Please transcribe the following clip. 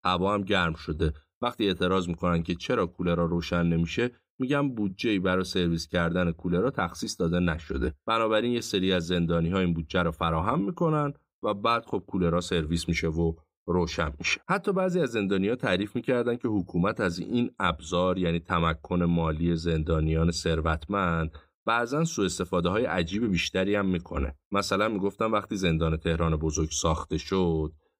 هوا هم گرم شده وقتی اعتراض میکنن که چرا کوله را روشن نمیشه میگن بودجه ای برای سرویس کردن کولر را تخصیص داده نشده بنابراین یه سری از زندانی ها این بودجه را فراهم میکنن و بعد خب کولر را سرویس میشه و روشن میشه حتی بعضی از زندانی ها تعریف میکردن که حکومت از این ابزار یعنی تمکن مالی زندانیان ثروتمند بعضا سو استفاده های عجیب بیشتری هم میکنه مثلا میگفتن وقتی زندان تهران بزرگ ساخته شد